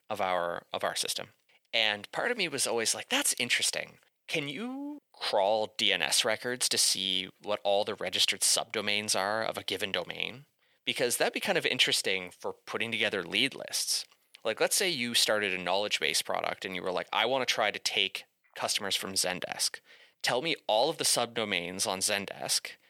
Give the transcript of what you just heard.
of our of our system. And part of me was always like, That's interesting. Can you crawl DNS records to see what all the registered subdomains are of a given domain? because that'd be kind of interesting for putting together lead lists like let's say you started a knowledge base product and you were like i want to try to take customers from zendesk tell me all of the subdomains on zendesk